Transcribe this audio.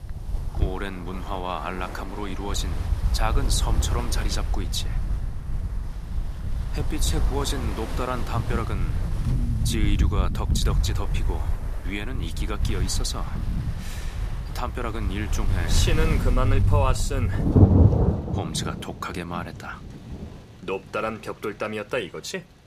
오랜 문화와 안락함으로 이루어진 작은 섬처럼 자리 잡고 있지. 햇빛에 구워진 높다란 담벼락은 지의류가 덕지덕지 덮이고 위에는 이끼가 끼어 있어서 담벼락은 일종의 신은 그만 을퍼왔슨 홈즈가 독하게 말했다. 높다란 벽돌 땀이었다 이거지?